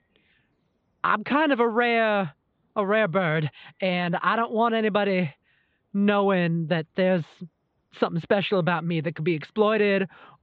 I'm kind of a rare a rare bird, and I don't want anybody knowing that there's something special about me that could be exploited